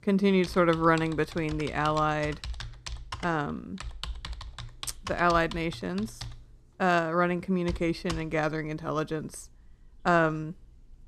continued sort of running between the Allied um the Allied nations, uh running communication and gathering intelligence. Um,